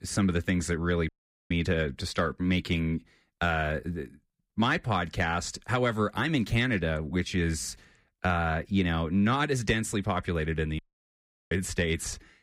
some of the things that really me to to start making uh, the, my podcast. However, I'm in Canada, which is uh, you know not as densely populated in the United States,